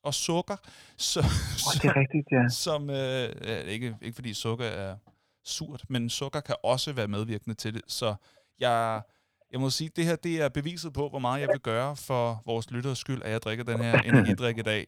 og sukker. Så, oh, det er som, rigtigt, ja. Som, uh, ja ikke, ikke fordi sukker er surt, men sukker kan også være medvirkende til det. Så jeg, jeg må sige, at det her det er beviset på, hvor meget jeg vil gøre for vores lytters skyld, at jeg drikker den her energidrik i drik i dag.